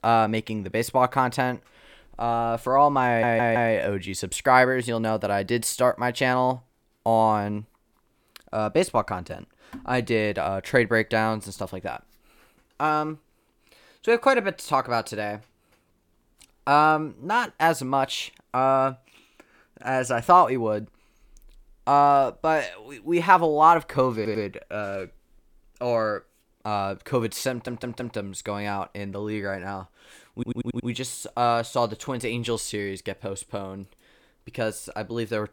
uh, making the baseball content uh, for all my OG subscribers. You'll know that I did start my channel on uh, baseball content. I did uh, trade breakdowns and stuff like that. Um, so we have quite a bit to talk about today. Um, not as much uh as I thought we would. Uh, but we we have a lot of COVID. Uh, or. Uh, COVID symptoms going out in the league right now. We just uh, saw the Twins Angels series get postponed because I believe there were